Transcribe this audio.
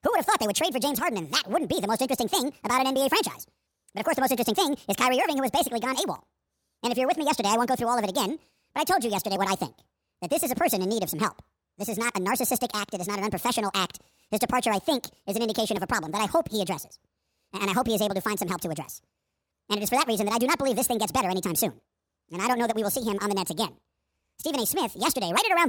Who would have thought they would trade for James Harden and that wouldn't be the most interesting thing about an NBA franchise? But of course, the most interesting thing is Kyrie Irving, who has basically gone AWOL. And if you're with me yesterday, I won't go through all of it again, but I told you yesterday what I think that this is a person in need of some help. This is not a narcissistic act, it is not an unprofessional act. His departure, I think, is an indication of a problem that I hope he addresses. And I hope he is able to find some help to address. And it is for that reason that I do not believe this thing gets better anytime soon. And I don't know that we will see him on the Nets again. Stephen A. Smith, yesterday, right at around